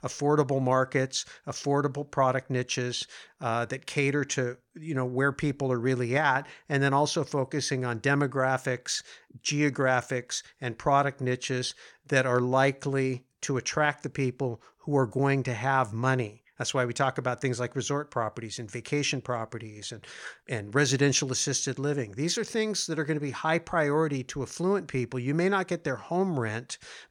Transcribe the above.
affordable markets, affordable product niches uh, that cater to you know where people are really at. And then also focusing on demographics, geographics, and product niches that are likely to attract the people who are going to have money. That's why we talk about things like resort properties and vacation properties and, and residential assisted living. These are things that are going to be high priority to affluent people. You may not get their home rent,